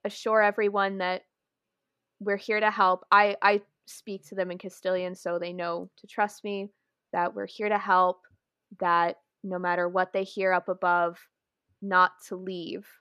assure everyone that we're here to help. I, I speak to them in Castilian. So they know to trust me that we're here to help that no matter what they hear up above, not to leave